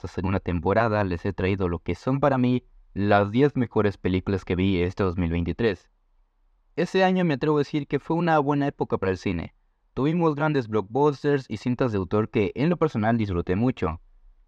segunda temporada les he traído lo que son para mí las 10 mejores películas que vi este 2023. Ese año me atrevo a decir que fue una buena época para el cine. Tuvimos grandes blockbusters y cintas de autor que en lo personal disfruté mucho.